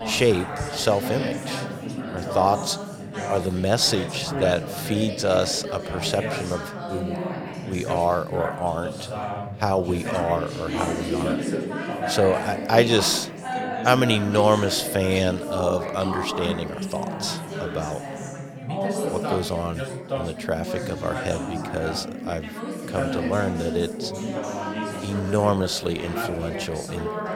shape self image. Our thoughts are the message that feeds us a perception of who we are or aren't, how we are or how we aren't. So I, I just, I'm an enormous fan of understanding our thoughts about what goes on in the traffic of our head because I've come to learn that it's enormously influential in